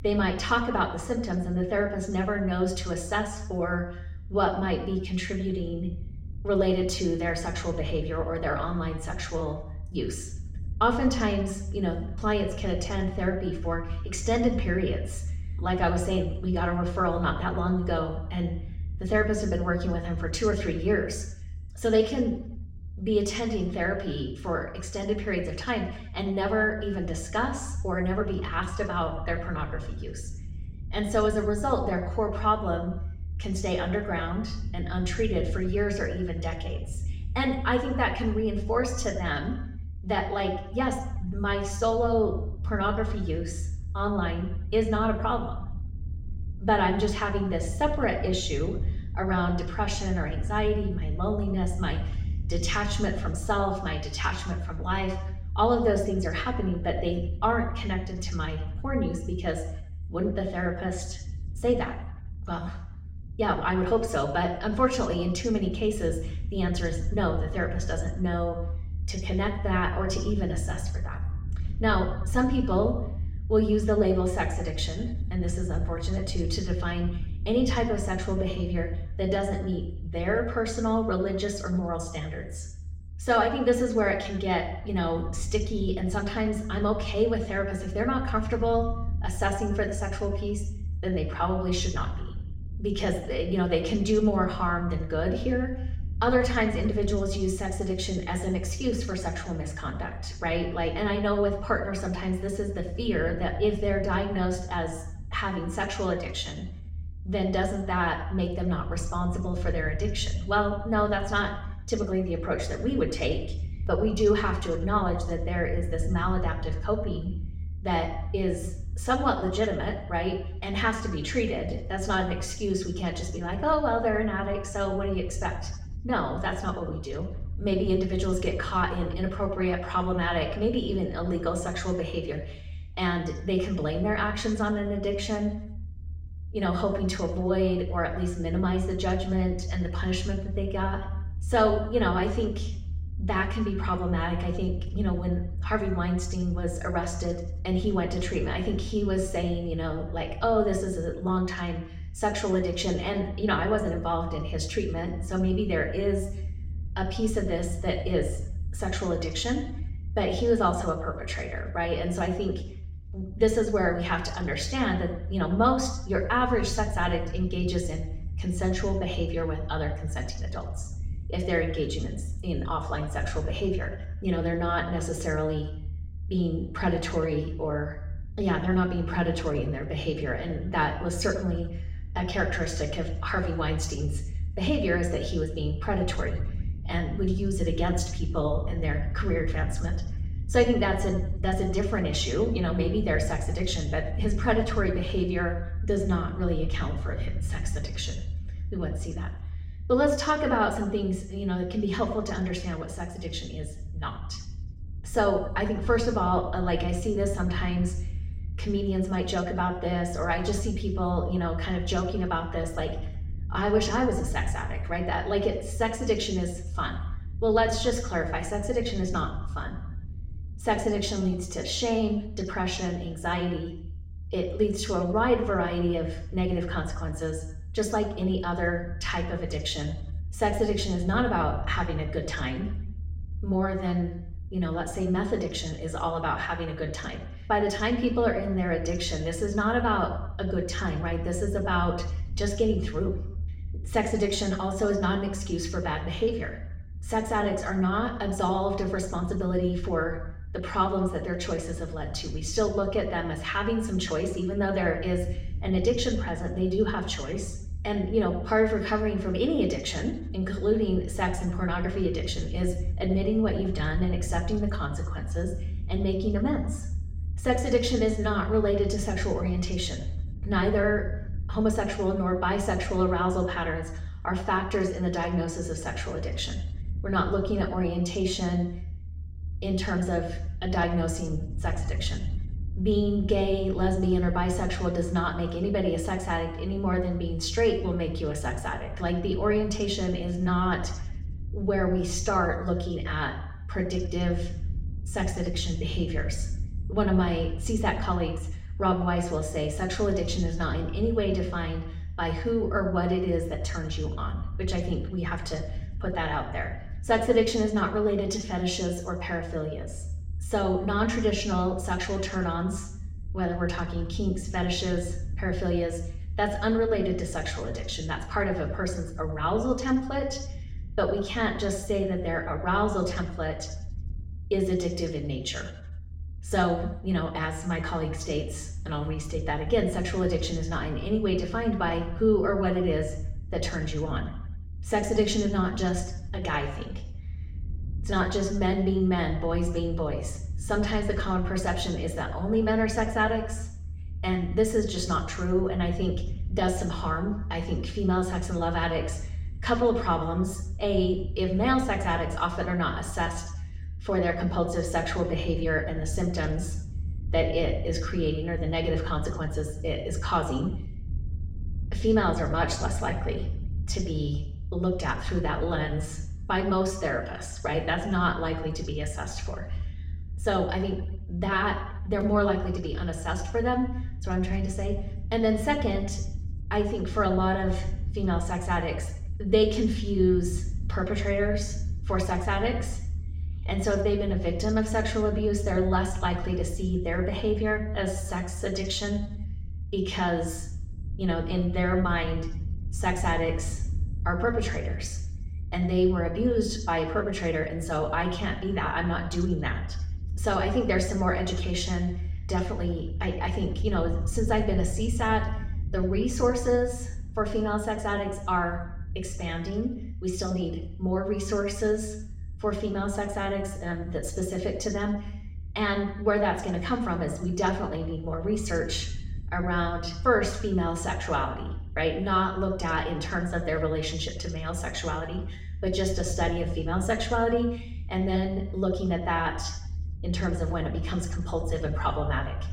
they might talk about the symptoms, and the therapist never knows to assess for what might be contributing related to their sexual behavior or their online sexual use. Oftentimes, you know, clients can attend therapy for extended periods. Like I was saying, we got a referral not that long ago, and the therapist had been working with him for two or three years. So they can. Be attending therapy for extended periods of time and never even discuss or never be asked about their pornography use. And so as a result, their core problem can stay underground and untreated for years or even decades. And I think that can reinforce to them that, like, yes, my solo pornography use online is not a problem, but I'm just having this separate issue around depression or anxiety, my loneliness, my. Detachment from self, my detachment from life, all of those things are happening, but they aren't connected to my porn use because wouldn't the therapist say that? Well, yeah, I would hope so. But unfortunately, in too many cases, the answer is no. The therapist doesn't know to connect that or to even assess for that. Now, some people will use the label sex addiction, and this is unfortunate too, to define any type of sexual behavior that doesn't meet their personal religious or moral standards. So I think this is where it can get, you know, sticky and sometimes I'm okay with therapists if they're not comfortable assessing for the sexual piece, then they probably should not be because you know they can do more harm than good here. Other times individuals use sex addiction as an excuse for sexual misconduct, right? Like and I know with partners sometimes this is the fear that if they're diagnosed as having sexual addiction, then doesn't that make them not responsible for their addiction? Well, no, that's not typically the approach that we would take. But we do have to acknowledge that there is this maladaptive coping that is somewhat legitimate, right? And has to be treated. That's not an excuse. We can't just be like, oh, well, they're an addict. So what do you expect? No, that's not what we do. Maybe individuals get caught in inappropriate, problematic, maybe even illegal sexual behavior, and they can blame their actions on an addiction you know hoping to avoid or at least minimize the judgment and the punishment that they got so you know i think that can be problematic i think you know when harvey weinstein was arrested and he went to treatment i think he was saying you know like oh this is a long time sexual addiction and you know i wasn't involved in his treatment and so maybe there is a piece of this that is sexual addiction but he was also a perpetrator right and so i think this is where we have to understand that you know most your average sex addict engages in consensual behavior with other consenting adults if they're engaging in in offline sexual behavior you know they're not necessarily being predatory or yeah they're not being predatory in their behavior and that was certainly a characteristic of harvey weinstein's behavior is that he was being predatory and would use it against people in their career advancement so I think that's a that's a different issue, you know. Maybe their sex addiction, but his predatory behavior does not really account for sex addiction. We wouldn't see that. But let's talk about some things, you know, that can be helpful to understand what sex addiction is not. So I think first of all, like I see this sometimes, comedians might joke about this, or I just see people, you know, kind of joking about this. Like, I wish I was a sex addict, right? That like, sex addiction is fun. Well, let's just clarify, sex addiction is not fun. Sex addiction leads to shame, depression, anxiety. It leads to a wide variety of negative consequences, just like any other type of addiction. Sex addiction is not about having a good time more than, you know, let's say meth addiction is all about having a good time. By the time people are in their addiction, this is not about a good time, right? This is about just getting through. Sex addiction also is not an excuse for bad behavior. Sex addicts are not absolved of responsibility for the problems that their choices have led to we still look at them as having some choice even though there is an addiction present they do have choice and you know part of recovering from any addiction including sex and pornography addiction is admitting what you've done and accepting the consequences and making amends sex addiction is not related to sexual orientation neither homosexual nor bisexual arousal patterns are factors in the diagnosis of sexual addiction we're not looking at orientation in terms of a diagnosing sex addiction, being gay, lesbian, or bisexual does not make anybody a sex addict any more than being straight will make you a sex addict. Like the orientation is not where we start looking at predictive sex addiction behaviors. One of my CSAC colleagues, Rob Weiss, will say sexual addiction is not in any way defined by who or what it is that turns you on, which I think we have to put that out there. Sex addiction is not related to fetishes or paraphilias. So, non traditional sexual turn ons, whether we're talking kinks, fetishes, paraphilias, that's unrelated to sexual addiction. That's part of a person's arousal template, but we can't just say that their arousal template is addictive in nature. So, you know, as my colleague states, and I'll restate that again, sexual addiction is not in any way defined by who or what it is that turns you on. Sex addiction is not just a guy think. It's not just men being men, boys being boys. Sometimes the common perception is that only men are sex addicts, and this is just not true and I think does some harm. I think female sex and love addicts, a couple of problems, a if male sex addicts often are not assessed for their compulsive sexual behavior and the symptoms that it is creating or the negative consequences it is causing, females are much less likely to be Looked at through that lens by most therapists, right? That's not likely to be assessed for. So I think that they're more likely to be unassessed for them. That's what I'm trying to say. And then, second, I think for a lot of female sex addicts, they confuse perpetrators for sex addicts. And so if they've been a victim of sexual abuse, they're less likely to see their behavior as sex addiction because, you know, in their mind, sex addicts are perpetrators and they were abused by a perpetrator. And so I can't be that. I'm not doing that. So I think there's some more education. Definitely, I, I think, you know, since I've been a CSAT, the resources for female sex addicts are expanding. We still need more resources for female sex addicts and um, that's specific to them. And where that's going to come from is we definitely need more research around first female sexuality. Right, not looked at in terms of their relationship to male sexuality, but just a study of female sexuality. And then looking at that in terms of when it becomes compulsive and problematic.